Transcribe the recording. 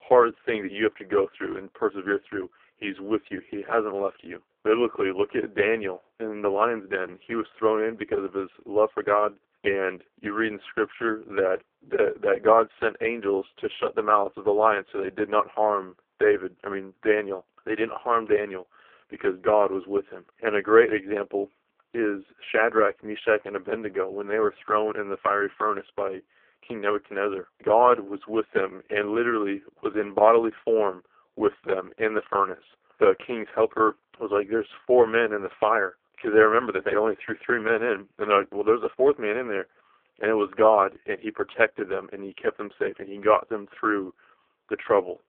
hard thing that you have to go through and persevere through, he's with you. He hasn't left you biblically look at daniel in the lion's den he was thrown in because of his love for god and you read in scripture that, that, that god sent angels to shut the mouths of the lions so they did not harm david i mean daniel they didn't harm daniel because god was with him and a great example is shadrach meshach and abednego when they were thrown in the fiery furnace by king nebuchadnezzar god was with them and literally was in bodily form with them in the furnace the king's helper was like, There's four men in the fire. Because they remember that they only threw three men in. And they're like, Well, there's a fourth man in there. And it was God. And he protected them. And he kept them safe. And he got them through the trouble.